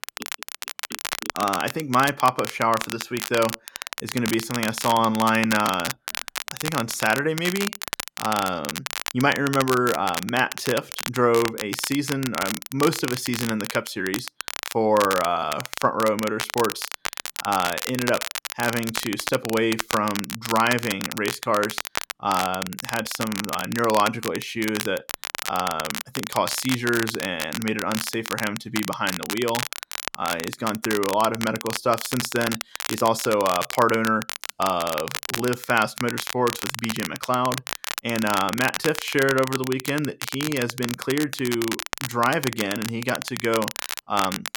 Uh, I think my pop up shower for this week, though, is going to be something I saw online. Uh, I think on Saturday, maybe. Um, you might remember uh, Matt Tift drove a season, uh, most of a season in the Cup Series for uh, front row motorsports. Uh, ended up having to step away from driving race cars. Um, had some uh, neurological issue that um, I think caused seizures and made it unsafe for him to be behind the wheel. Uh, he's gone through a lot of medical stuff since then. He's also a uh, part owner of Live Fast Motorsports with BJ McLeod and uh, Matt Tift shared over the weekend that he has been cleared to drive again, and he got to go um,